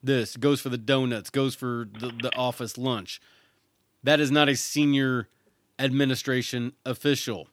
this, goes for the donuts, goes for the, the office lunch. That is not a senior administration official.